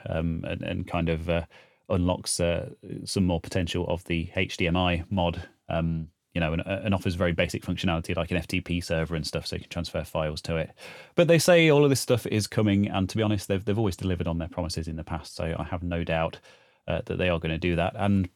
um, and, and kind of uh, unlocks uh, some more potential of the HDMI mod. Um, you know, and offers very basic functionality like an FTP server and stuff, so you can transfer files to it. But they say all of this stuff is coming. And to be honest, they've, they've always delivered on their promises in the past. So I have no doubt uh, that they are going to do that. And